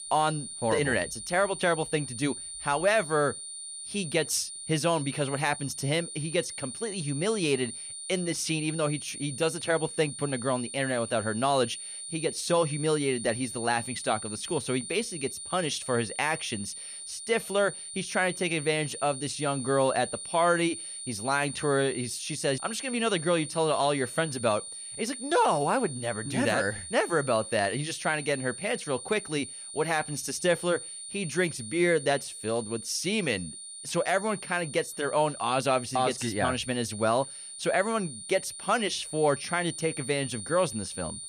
Horrible. the internet. It's a terrible, terrible thing to do. However, he gets his own because what happens to him? He gets completely humiliated in this scene even though he he does a terrible thing putting a girl on the internet without her knowledge he gets so humiliated that he's the laughing stock of the school so he basically gets punished for his actions stiffler he's trying to take advantage of this young girl at the party he's lying to her he's, she says i'm just going to be another girl you tell all your friends about and he's like no i would never do never. that never about that he's just trying to get in her pants real quickly what happens to stiffler he drinks beer that's filled with semen so everyone kind of gets their own Oz Obviously, gets Oski, punishment yeah. as well. So everyone gets punished for trying to take advantage of girls in this film.